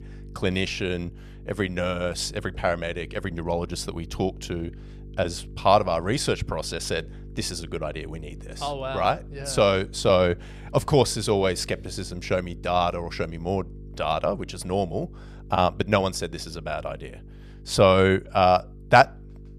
clinician, every nurse, every paramedic, every neurologist that we talked to, as part of our research process, said this is a good idea. We need this, oh, wow. right? Yeah. So, so of course, there's always skepticism. Show me data, or show me more data, which is normal, uh, but no one said this is a bad idea. So uh, that.